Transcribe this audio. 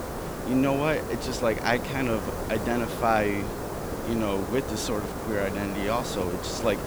You know what? It's just like I kind of identify, you know, with this sort of queer identity also. It's just like